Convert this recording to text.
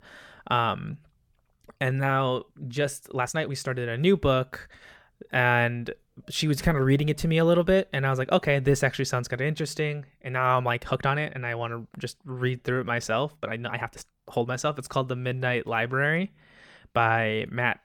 um and now just last night we started a new book and she was kind of reading it to me a little bit and i was like okay this actually sounds kind of interesting and now i'm like hooked on it and i want to just read through it myself but i know i have to hold myself it's called the midnight library by matt